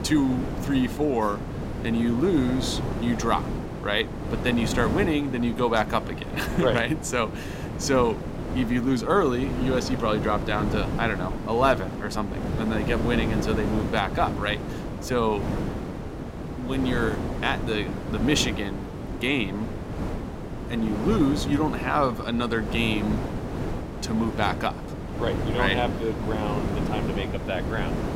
two, three, four, and you lose, you drop, right? But then you start winning, then you go back up again. Right. right? So so if you lose early, USC probably dropped down to, I don't know, eleven or something. And then they kept winning until so they moved back up, right? So when you're at the the Michigan game and you lose, you don't have another game to move back up. Right. You don't right? have the ground, the time to make up that ground.